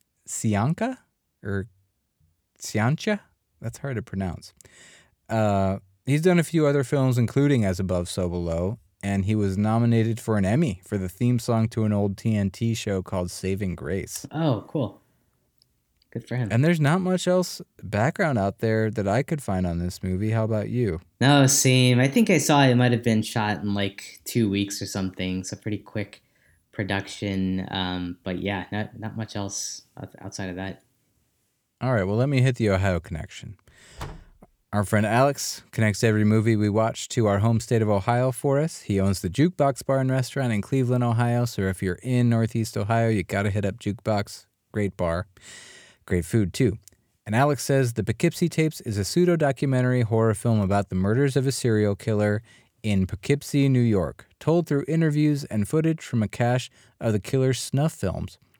sianka or Siancha? thats hard to pronounce. Uh, he's done a few other films, including as above, so below, and he was nominated for an Emmy for the theme song to an old TNT show called Saving Grace. Oh, cool! Good for him. And there's not much else background out there that I could find on this movie. How about you? No, same. I think I saw it might have been shot in like two weeks or something. So pretty quick production. Um, but yeah, not, not much else outside of that. All right. Well, let me hit the Ohio connection. Our friend Alex connects every movie we watch to our home state of Ohio for us. He owns the Jukebox Bar and Restaurant in Cleveland, Ohio. So if you're in Northeast Ohio, you gotta hit up Jukebox. Great bar, great food too. And Alex says the Poughkeepsie Tapes is a pseudo-documentary horror film about the murders of a serial killer in Poughkeepsie, New York, told through interviews and footage from a cache of the killer's snuff films.